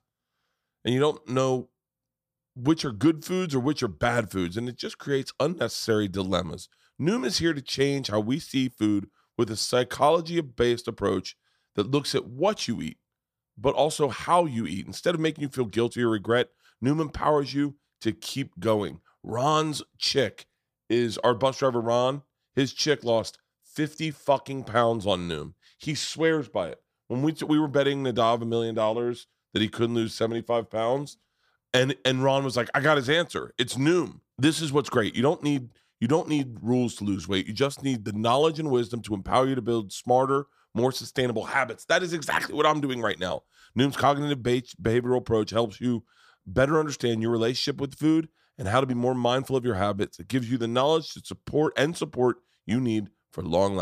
and you don't know which are good foods or which are bad foods and it just creates unnecessary dilemmas. Noom is here to change how we see food with a psychology-based approach that looks at what you eat but also how you eat. Instead of making you feel guilty or regret, Noom empowers you to keep going. Ron's chick is our bus driver Ron. His chick lost 50 fucking pounds on Noom. He swears by it. When we t- we were betting Nadav a million dollars that he couldn't lose 75 pounds. And, and Ron was like I got his answer it's noom this is what's great you don't need you don't need rules to lose weight you just need the knowledge and wisdom to empower you to build smarter more sustainable habits that is exactly what i'm doing right now noom's cognitive behavioral approach helps you better understand your relationship with food and how to be more mindful of your habits it gives you the knowledge to support and support you need for long